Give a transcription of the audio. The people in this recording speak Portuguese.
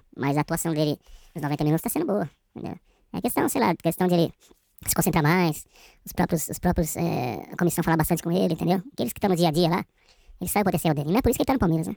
Mas a atuação dele nos 90 minutos está sendo boa. Entendeu? É questão, sei lá, questão de ele se concentrar mais Os próprios, os próprios é, a comissão falar bastante com ele, entendeu? Aqueles que estão no dia-a-dia dia lá, ele sabe o potencial dele E não é por isso que ele tá no Palmeiras, né?